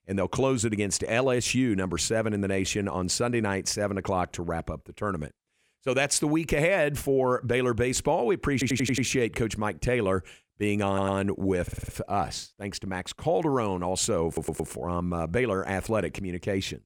and they'll close it against LSU, number seven in the nation, on Sunday night, seven o'clock, to wrap up the tournament. So that's the week ahead for Baylor baseball. We appreciate Coach Mike Taylor. Being on with us. Thanks to Max Calderon, also from uh, Baylor Athletic